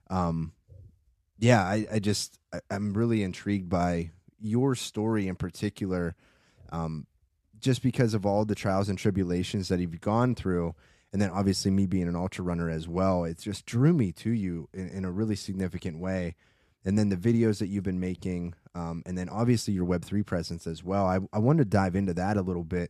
Um, yeah, I, I just I'm really intrigued by your story in particular, um, just because of all the trials and tribulations that you've gone through. And then obviously, me being an ultra runner as well, it just drew me to you in, in a really significant way. And then the videos that you've been making, um, and then obviously your Web3 presence as well. I, I want to dive into that a little